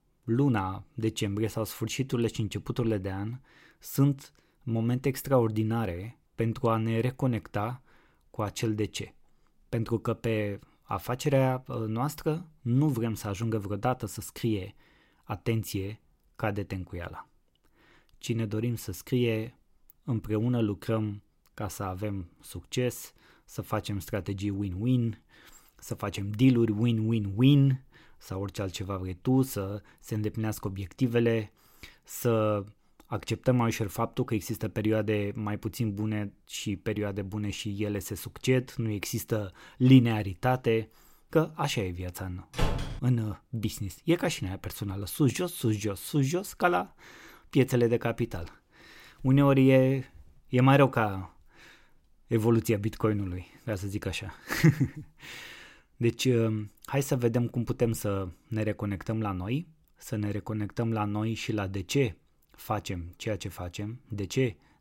luna decembrie sau sfârșiturile și începuturile de an sunt momente extraordinare pentru a ne reconecta cu acel de ce. Pentru că pe afacerea noastră nu vrem să ajungă vreodată să scrie atenție, cade tencuiala. Cine dorim să scrie, împreună lucrăm ca să avem succes să facem strategii win-win, să facem dealuri win-win-win sau orice altceva vrei tu, să se îndeplinească obiectivele, să acceptăm mai ușor faptul că există perioade mai puțin bune și perioade bune și ele se succed, nu există linearitate, că așa e viața în, în business. E ca și în aia personală, sus-jos, sus-jos, sus-jos, ca la piețele de capital. Uneori e, e mai rău ca evoluția Bitcoinului, ca să zic așa. Deci hai să vedem cum putem să ne reconectăm la noi, să ne reconectăm la noi și la de ce facem ceea ce facem, de ce